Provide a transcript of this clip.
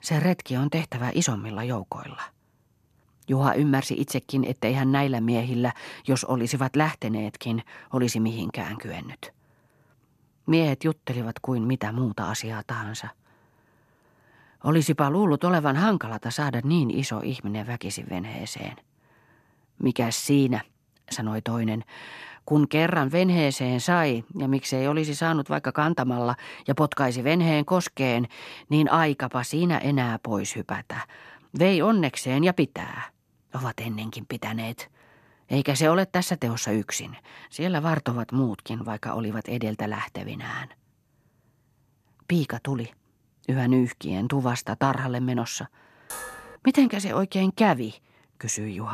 Se retki on tehtävä isommilla joukoilla. Juha ymmärsi itsekin ettei hän näillä miehillä jos olisivat lähteneetkin olisi mihinkään kyennyt. Miehet juttelivat kuin mitä muuta asiaa tahansa. Olisipa luullut olevan hankalata saada niin iso ihminen väkisin venheeseen. Mikä siinä, sanoi toinen, kun kerran venheeseen sai, ja miksei olisi saanut vaikka kantamalla ja potkaisi venheen koskeen, niin aikapa siinä enää pois hypätä. Vei onnekseen ja pitää. Ovat ennenkin pitäneet. Eikä se ole tässä teossa yksin. Siellä vartovat muutkin, vaikka olivat edeltä lähtevinään. Piika tuli, yhä nyyhkien tuvasta tarhalle menossa. Mitenkä se oikein kävi, kysyi